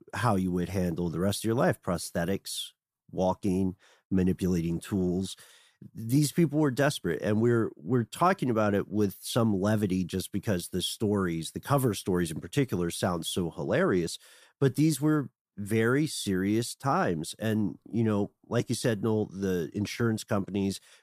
how you would handle the rest of your life—prosthetics, walking, manipulating tools. These people were desperate, and we're, we're talking about it with some levity just because the stories, the cover stories in particular, sound so hilarious. But these were very serious times. And, you know, like you said, Noel, the insurance companies